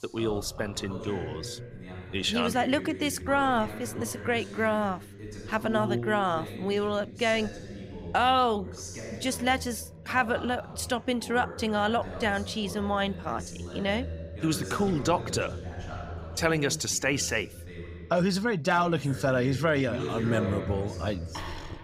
we all spent indoors. Each he was time. like, "Look at this graph! Isn't this a great graph? Have another graph!" And we were going, "Oh, just let us have it. Let, stop interrupting our lockdown cheese and wine party!" You know, he was the cool doctor telling mm-hmm. us to stay safe. Oh, he's a very dow looking fellow. He's very uh, unmemorable. I.